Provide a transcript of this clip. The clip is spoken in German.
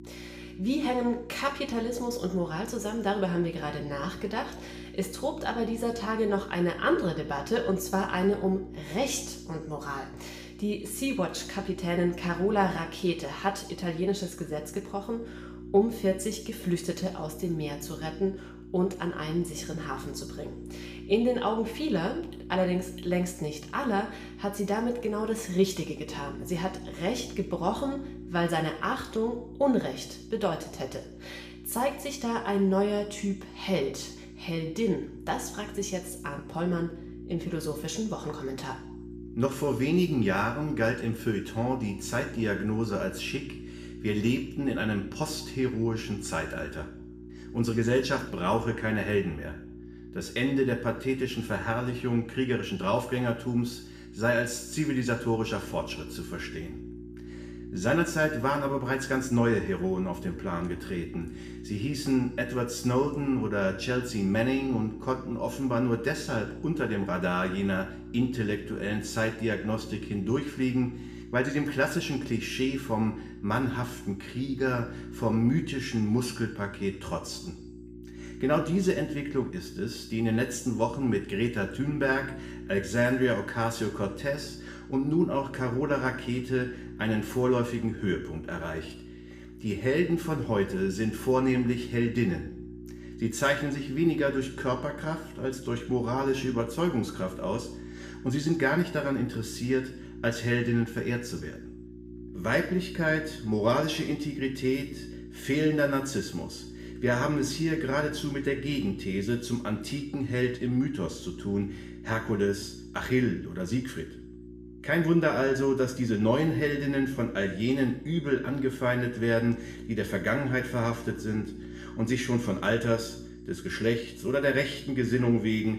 Wie hängen Kapitalismus und Moral zusammen? Darüber haben wir gerade nachgedacht. Es tobt aber dieser Tage noch eine andere Debatte, und zwar eine um Recht und Moral. Die Sea-Watch-Kapitänin Carola Rakete hat italienisches Gesetz gebrochen, um 40 Geflüchtete aus dem Meer zu retten und an einen sicheren Hafen zu bringen. In den Augen vieler, allerdings längst nicht aller, hat sie damit genau das Richtige getan. Sie hat Recht gebrochen, weil seine Achtung... Unrecht bedeutet hätte. Zeigt sich da ein neuer Typ Held, Heldin? Das fragt sich jetzt Arndt Pollmann im philosophischen Wochenkommentar. Noch vor wenigen Jahren galt im Feuilleton die Zeitdiagnose als schick. Wir lebten in einem postheroischen Zeitalter. Unsere Gesellschaft brauche keine Helden mehr. Das Ende der pathetischen Verherrlichung kriegerischen Draufgängertums sei als zivilisatorischer Fortschritt zu verstehen. Seinerzeit waren aber bereits ganz neue Heroen auf den Plan getreten. Sie hießen Edward Snowden oder Chelsea Manning und konnten offenbar nur deshalb unter dem Radar jener intellektuellen Zeitdiagnostik hindurchfliegen, weil sie dem klassischen Klischee vom Mannhaften Krieger, vom mythischen Muskelpaket trotzten. Genau diese Entwicklung ist es, die in den letzten Wochen mit Greta Thunberg, Alexandria Ocasio Cortez und nun auch Carola Rakete einen vorläufigen Höhepunkt erreicht. Die Helden von heute sind vornehmlich Heldinnen. Sie zeichnen sich weniger durch Körperkraft als durch moralische Überzeugungskraft aus, und sie sind gar nicht daran interessiert, als Heldinnen verehrt zu werden. Weiblichkeit, moralische Integrität, fehlender Narzissmus. Wir haben es hier geradezu mit der Gegenthese zum antiken Held im Mythos zu tun Herkules, Achill oder Siegfried. Kein Wunder also, dass diese neuen Heldinnen von all jenen übel angefeindet werden, die der Vergangenheit verhaftet sind und sich schon von Alters, des Geschlechts oder der rechten Gesinnung wegen